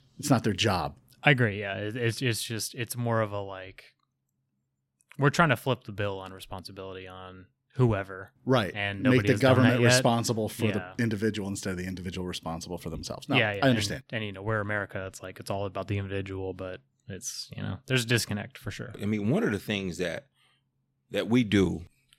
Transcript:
It's not their job. I agree. Yeah, it's, it's just it's more of a like we're trying to flip the bill on responsibility on whoever, right? And make the has government done that yet. responsible for yeah. the individual instead of the individual responsible for themselves. No, yeah, yeah, I understand. And, and you know, we're America. It's like it's all about the individual, but it's you know, there's a disconnect for sure. I mean, one of the things that that we do,